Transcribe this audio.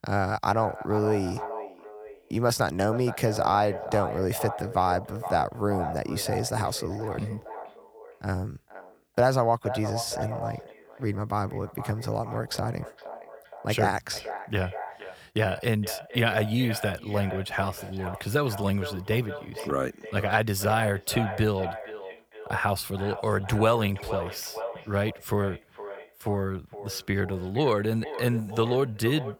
uh, i don't really you must not know me because i don't really fit the vibe of that room that you say is the house of the lord mm-hmm. Um but as I walk with Jesus and like read my Bible, it becomes a lot more exciting. Like sure. Acts. Yeah. Yeah. And yeah, you know, I use that language, house of the Lord, because that was the language that David used. Right. Like I desire to build a house for the Lord or a dwelling place, right? For for the spirit of the Lord. And and the Lord did